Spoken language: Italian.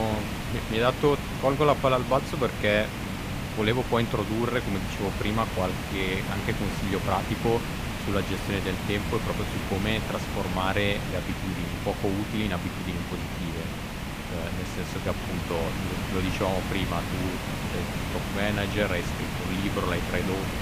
mi hai dato, colgo la palla al balzo, perché mh, volevo poi introdurre, come dicevo prima, qualche anche consiglio pratico sulla gestione del tempo e proprio su come trasformare le abitudini poco utili in abitudini positive. Uh, nel senso che appunto lo, lo dicevamo prima: tu sei un top manager, hai scritto un libro, l'hai